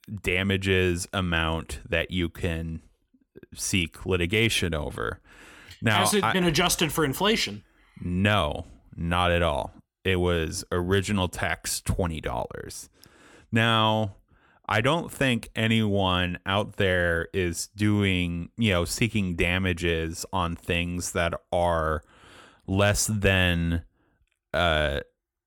damages amount that you can seek litigation over now has it been I, adjusted for inflation no not at all it was original tax twenty dollars now I don't think anyone out there is doing you know seeking damages on things that are less than uh